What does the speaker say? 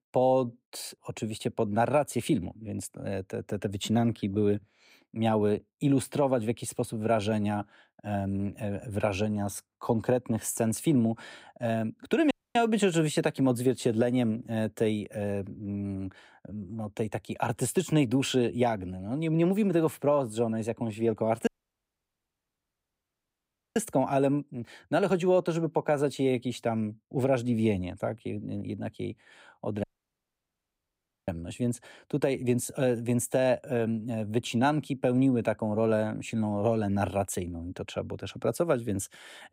Pod, oczywiście pod narrację filmu, więc te, te, te wycinanki były miały ilustrować w jakiś sposób wrażenia wrażenia z konkretnych scen z filmu, który miały być oczywiście takim odzwierciedleniem tej, no tej takiej artystycznej duszy, Jagny. No, nie, nie mówimy tego wprost, że ona jest jakąś wielką artystką, ale, no ale chodziło o to, żeby pokazać jej jakieś tam uwrażliwienie, tak? jednak jej odrębność, więc tutaj więc, więc te. Wycinanki pełniły taką rolę, silną rolę narracyjną, i to trzeba było też opracować, więc